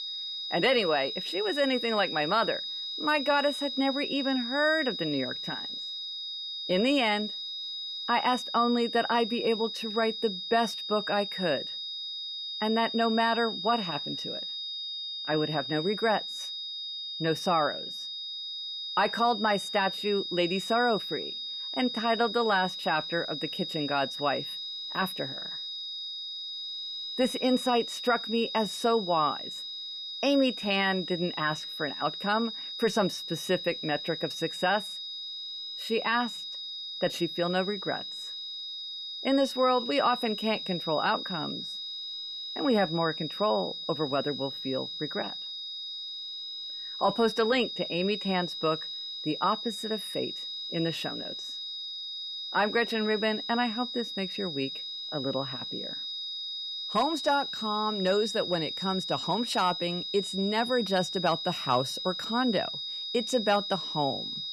And anyway, if she was anything like my mother, my goddess had never even heard of the New York Times. In the end I asked only that I be able to write the best book I could and that no matter what happened to it I would have no regrets no sorrows I called my statue Lady Sorrowfree and titled the last chapter of The Kitchen God's Wife after her This insight struck me as so wise Amy Tan didn't ask for an outcome for some specific metric of success she asked that she feel no regrets. In this world, we often can't control outcomes and we have more control over whether we'll feel regret. I'll post a link to Amy Tan's book, The Opposite of Fate in the show notes. I'm Gretchen Rubin and I hope this makes your week a little happier. Homes.com knows that when it comes to home shopping, it's never just about the house or condo. It's about the home.